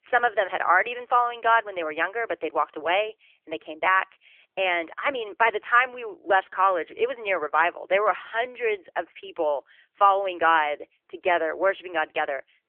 Some of them had already been following God when they were younger, but they'd walked away and they came back. And I mean, by the time we left college, it was near revival. There were hundreds of people following God together, worshiping God together.